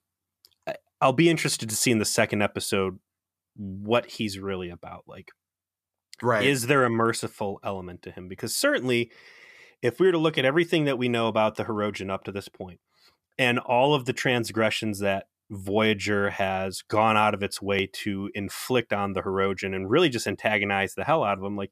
i'll be interested to see in the second episode what he's really about like right is there a merciful element to him because certainly if we were to look at everything that we know about the herogen up to this point and all of the transgressions that voyager has gone out of its way to inflict on the herogen and really just antagonize the hell out of him,